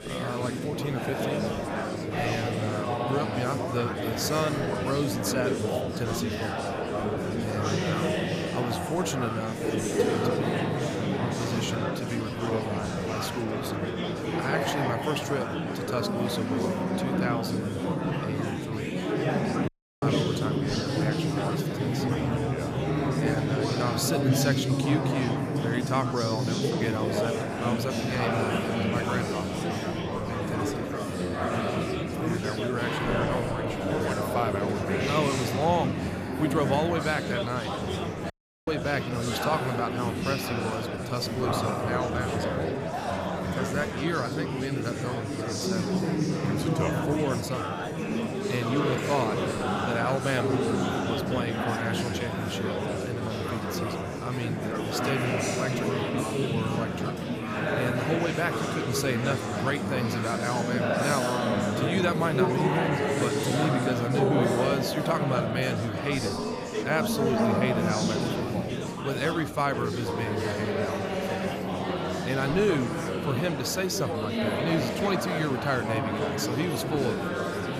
uh, like fourteen or fifteen, and um, grew up. You know, I, the the sun rose and sat with Tennessee football, and uh, I was fortunate enough to to be uh, in the position to be recruited by by schools and. I actually, my first trip to Tuscaloosa was in 2003. It five overtime game that we actually lost to Tennessee. Uh, yeah, I remember it And well. uh, you know, I was sitting in section QQ, very top row. I'll never forget I was at the I was at the game with with my grandfather, the, the big Tennessee fan. And uh, we were actually there in orange. It was like a 5-hour game. Oh, it was long. We drove all the way back that night. way back, you know, he was talking about how impressed he was with Tuscaloosa and Alabama as a whole. Because that year I think we ended up going three and seven or it was a tough four year. Four and something. And you would have thought that Alabama was playing for a national championship in an undefeated season. I mean the the stadium was electric, the people were electric, and the whole way back he couldn't say enough great things about Alabama. Now, to you that might not mean anything, but to me because I knew who he was, you're talking about a man who hated, absolutely hated Alabama football. With every fiber of his being he hated Alabama football. And I knew for him to say something like that, you know, he's a 22 year retired Navy guy, so he was full of,